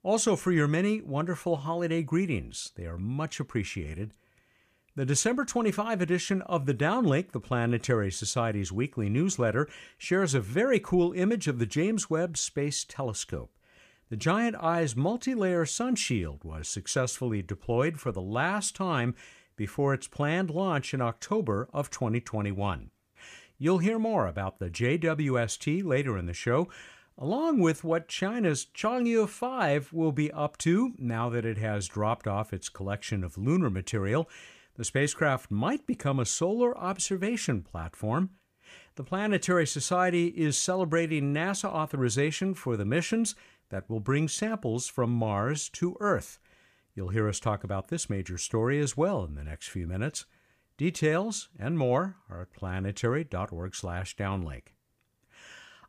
Also for your many wonderful holiday greetings, they are much appreciated. The December 25 edition of the Downlink, the Planetary Society's weekly newsletter, shares a very cool image of the James Webb Space Telescope. The giant eye's multi-layer sunshield was successfully deployed for the last time before its planned launch in October of 2021. You'll hear more about the JWST later in the show, along with what China's Chang'e 5 will be up to. Now that it has dropped off its collection of lunar material, the spacecraft might become a solar observation platform. The Planetary Society is celebrating NASA authorization for the missions that will bring samples from Mars to Earth. You'll hear us talk about this major story as well in the next few minutes details and more are at planetary.org slash downlake